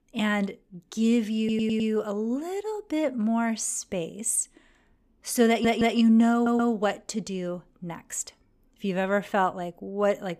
and give you a little bit more space so that you know what to do next. If you've ever felt like what